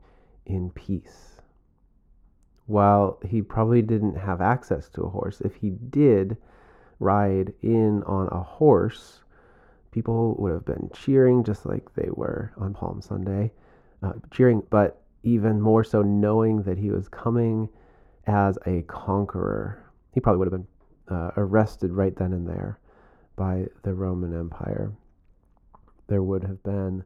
in peace. While he probably didn't have access to a horse, if he did ride in on a horse, people would have been cheering just like they were on Palm Sunday. Uh, cheering, but even more so, knowing that he was coming as a conqueror. He probably would have been uh, arrested right then and there by the roman empire there would have been